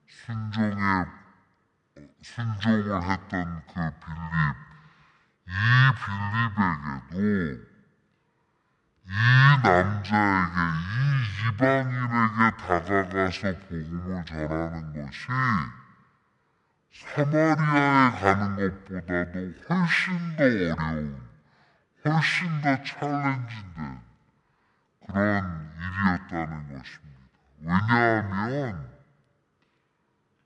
순종에 순종을 했던 그 빌립, 이 빌립에게도. 이 남자에게 이 이방인에게 다가가서 복음을 전하는 것이 사마리아에 가는 것보다도 훨씬 더 어려운 훨씬 더 챌린지된 그런 일이었다는 것입니다 왜냐하면